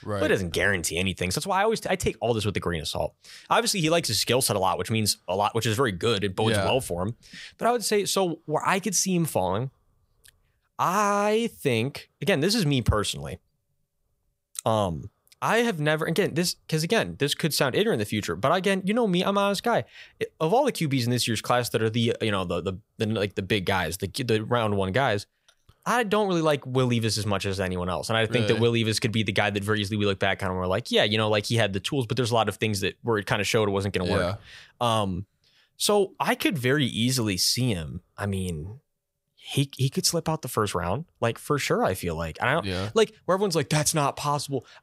Right. But it doesn't guarantee anything. So that's why I always t- I take all this with a grain of salt. Obviously, he likes his skill set a lot, which means a lot, which is very good. It bodes yeah. well for him. But I would say, so where I could see him falling, i think again this is me personally um i have never again this because again this could sound inter in the future but again you know me i'm an honest guy of all the qbs in this year's class that are the you know the the, the like the big guys the the round one guys i don't really like will Evis as much as anyone else and i think really? that will Evis could be the guy that very easily we look back on and we're like yeah you know like he had the tools but there's a lot of things that were, it kind of showed it wasn't going to work yeah. um so i could very easily see him i mean he, he could slip out the first round, like for sure. I feel like I don't yeah. like where everyone's like that's not possible.